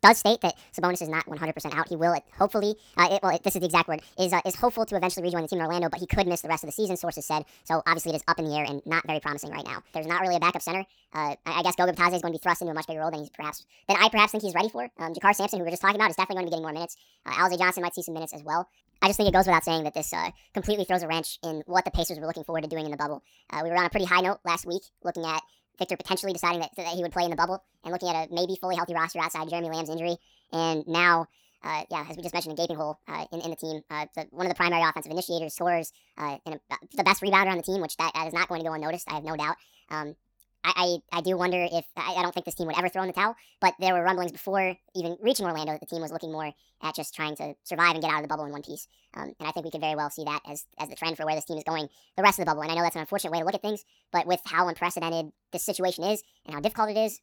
does state that Sabonis is not 100 percent out. He will. Hopefully uh, it, well, it, this is the exact word is, uh, is hopeful to eventually rejoin the team in Orlando, but he could miss the rest of the season sources said. So obviously it is up in the air and not very promising right now. There's not really a backup center. Uh, I, I guess Goga Batase is going to be thrust into a much bigger role than he's perhaps, than I perhaps think he's ready for. Um, Jakar Sampson, who we we're just talking about, is definitely going to be getting more minutes. Uh, Alizé Johnson might see some minutes as well. I just think it goes without saying that this uh, completely throws a wrench in what the pacers were looking forward to doing in the bubble uh, we were on a pretty high note last week looking at victor potentially deciding that, so that he would play in the bubble and looking at a maybe fully healthy roster outside jeremy lamb's injury and now uh, yeah as we just mentioned a gaping hole uh, in, in the team uh, the, one of the primary offensive initiators scores uh, and a, uh, the best rebounder on the team, which that, that is not going to go unnoticed, I have no doubt. Um, I, I, I do wonder if I, I don't think this team would ever throw in the towel, but there were rumblings before even reaching Orlando that the team was looking more at just trying to survive and get out of the bubble in one piece. Um, and I think we could very well see that as, as the trend for where this team is going the rest of the bubble. And I know that's an unfortunate way to look at things. But with how unprecedented this situation is and how difficult it is,